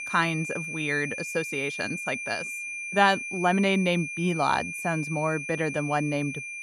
kinds of weird associations like this: that lemonade named Bilad sounds more bitter than one named